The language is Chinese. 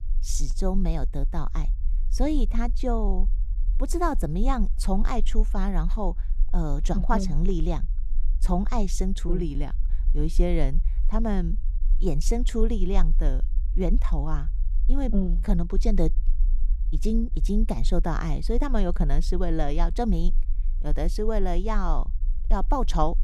始终没有得到爱、嗯，所以他就不知道怎么样从爱出发，然后呃转化成力量，从、okay. 爱生出力量。嗯有一些人，他们衍生出力量的源头啊，因为可能不见得已经、嗯、已经感受到爱，所以他们有可能是为了要证明，有的是为了要要报仇